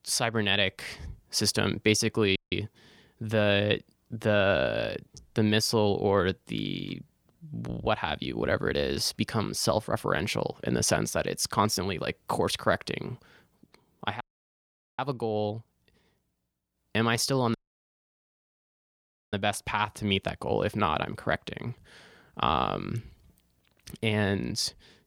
cybernetic system basically the the the missile or the what have you whatever it is becomes self-referential in the sense that it's constantly like course correcting i have a goal am i still on the best path to meet that goal if not i'm correcting um and